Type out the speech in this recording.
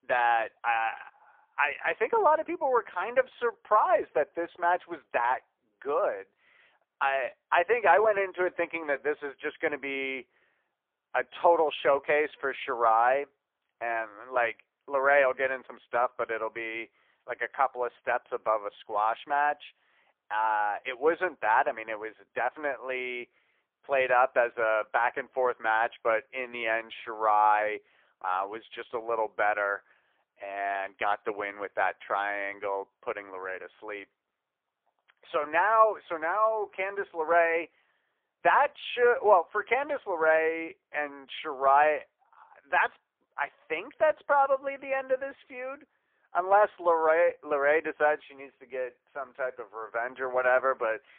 that uh, I, I think a lot of people were kind of surprised that this match was that good. I I think I went into it thinking that this is just going to be a total showcase for Shirai and like LeRae will get in some stuff, but it'll be like a couple of steps above a squash match. Uh, it wasn't that. I mean, it was definitely played up as a back and forth match, but in the end, Shirai uh, was just a little better and got the win with that triangle, putting Lerae to sleep. So now, so now, Candice Lerae, that should well for Candice Lerae and Shirai. That's I think that's probably the end of this feud. Unless Laray decides she needs to get some type of revenge or whatever, but